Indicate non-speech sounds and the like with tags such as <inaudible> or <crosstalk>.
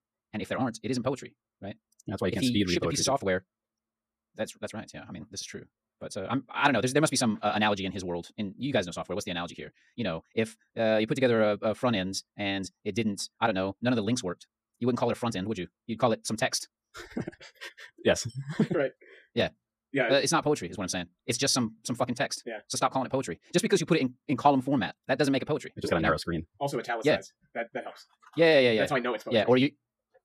And if there aren't, it isn't poetry, right? That's why you can't speed read poetry. If a piece of software, it. that's that's right. Yeah, I mean, this is true. But uh, I'm I don't know. There's there must be some uh, analogy in his world. And you guys know software. What's the analogy here? You know if. Uh, you put together a, a front end and it didn't. I don't know. None of the links worked. You wouldn't call it a front end, would you? You'd call it some text. <laughs> <laughs> yes. <laughs> right. Yeah. Yeah. It's, uh, it's not poetry, is what I'm saying. It's just some some fucking text. Yeah. So stop calling it poetry. Just because you put it in in column format, that doesn't make it poetry. It just got, got a know? narrow screen. Also italicized. Yeah. That that helps. Yeah, yeah, yeah. That's yeah. how I know it's poetry. Yeah, or